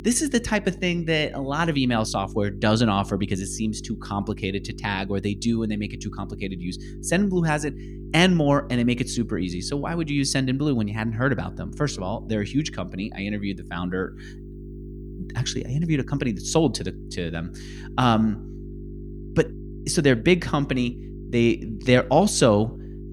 This is the type of thing that a lot of email software doesn't offer because it seems too complicated to tag, or they do and they make it too complicated to use. SendinBlue has it and more, and they make it super easy. So, why would you use SendinBlue when you hadn't heard about them? First of all, they're a huge company. I interviewed the founder. Actually, I interviewed a company that sold to the to them. Um, so they're a big company. They they're also